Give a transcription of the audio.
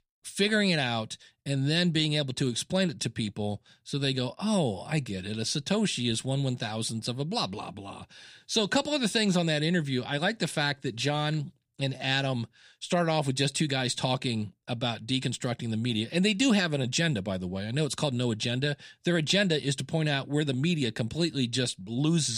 figuring it out and then being able to explain it to people so they go oh i get it a satoshi is one one-thousandths of a blah blah blah so a couple other things on that interview i like the fact that john and Adam started off with just two guys talking about deconstructing the media. And they do have an agenda, by the way. I know it's called No Agenda. Their agenda is to point out where the media completely just